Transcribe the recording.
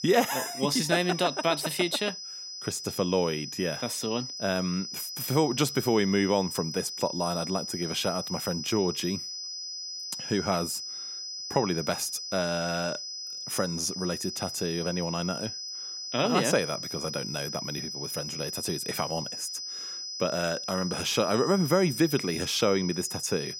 Yeah, what's his yeah. name in Dr. Back to the Future? Christopher Lloyd. Yeah, that's the one. Um, f- before, just before we move on from this plot line, I'd like to give a shout out to my friend Georgie. Who has probably the best uh, friends-related tattoo of anyone I know? Oh, yeah. I say that because I don't know that many people with friends-related tattoos, if I'm honest. But uh, I remember her. Sho- I remember very vividly her showing me this tattoo